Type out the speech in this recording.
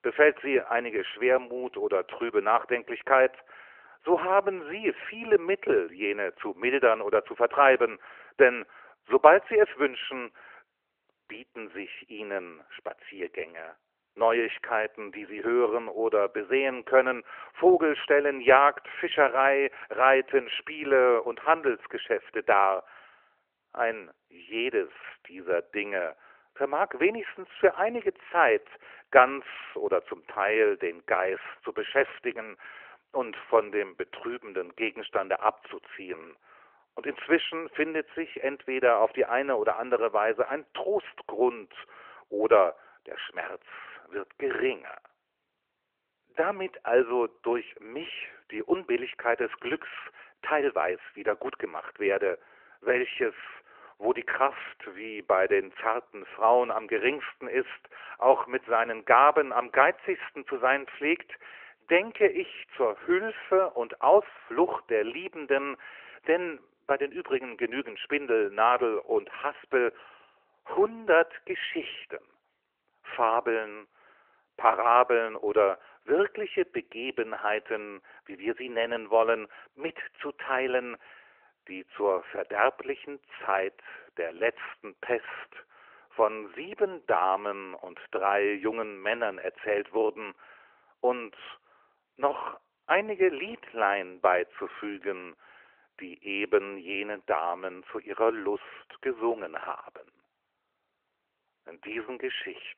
Befällt sie einige Schwermut oder trübe Nachdenklichkeit, so haben sie viele Mittel, jene zu mildern oder zu vertreiben, denn sobald sie es wünschen, bieten sich ihnen Spaziergänge, Neuigkeiten, die sie hören oder besehen können, Vogelstellen, Jagd, Fischerei, Reiten, Spiele und Handelsgeschäfte dar, ein jedes dieser Dinge vermag wenigstens für einige Zeit ganz oder zum Teil den Geist zu beschäftigen und von dem betrübenden Gegenstande abzuziehen. Und inzwischen findet sich entweder auf die eine oder andere Weise ein Trostgrund oder der Schmerz wird geringer. Damit also durch mich die Unbilligkeit des Glücks teilweise wieder gut gemacht werde – welches, wo die Kraft wie bei den zarten Frauen am geringsten ist, auch mit seinen Gaben am geizigsten zu sein pflegt, denke ich zur Hülfe und Ausflucht der Liebenden, denn bei den übrigen genügen Spindel, Nadel und Haspel, hundert Geschichten, Fabeln, Parabeln oder wirkliche Begebenheiten, wie wir sie nennen wollen, mitzuteilen, die zur verderblichen Zeit der letzten Pest von sieben Damen und drei jungen Männern erzählt wurden, und noch einige Liedlein beizufügen, die eben jene Damen zu ihrer Lust gesungen haben. In diesen